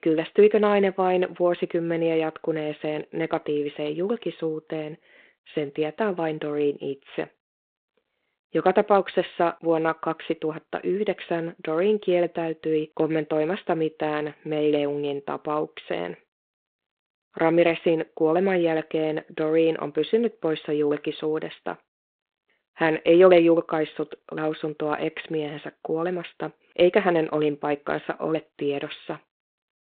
kyllästyikö nainen vain vuosikymmeniä jatkuneeseen negatiiviseen julkisuuteen, sen tietää vain Doreen itse. Joka tapauksessa vuonna 2009 Doreen kieltäytyi kommentoimasta mitään Meileungin tapaukseen. Ramiresin kuoleman jälkeen Doreen on pysynyt poissa julkisuudesta. Hän ei ole julkaissut lausuntoa ex-miehensä kuolemasta, eikä hänen olinpaikkansa ole tiedossa.